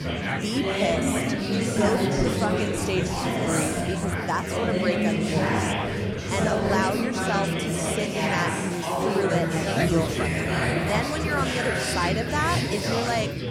Be pissed. Go through the fucking stages of grief because that's what a breakup is. And allow yourself to sit in that, move through it and heal from it. Mm-hmm. Then when you're on the other side of that, if you're like,